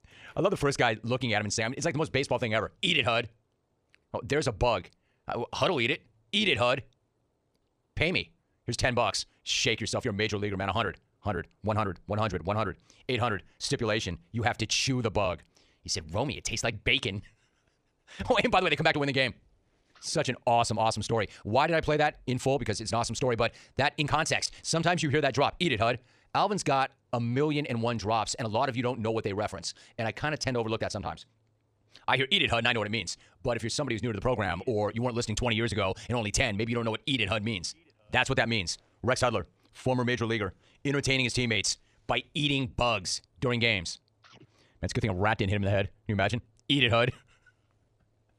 I love the first guy looking at him and saying, I mean, "It's like the most baseball thing ever. Eat it, Hud." Oh, there's a bug. Well, Huddle, eat it. Eat it, Hud. Pay me. Here's ten bucks. Shake yourself. You're a major leaguer, man. 100, 100, 100, 100, 100, 800. Stipulation. You have to chew the bug. He said, Romy, it tastes like bacon. oh, and by the way, they come back to win the game. Such an awesome, awesome story. Why did I play that in full? Because it's an awesome story, but that in context. Sometimes you hear that drop. Eat it, HUD. Alvin's got. A million and one drops, and a lot of you don't know what they reference. And I kind of tend to overlook that sometimes. I hear eat it, HUD, and I know what it means. But if you're somebody who's new to the program, or you weren't listening 20 years ago, and only 10, maybe you don't know what eat it, HUD, means. That's what that means. Rex Hudler, former major leaguer, entertaining his teammates by eating bugs during games. That's a good thing a rat didn't hit him in the head. Can you imagine? Eat it, Hud.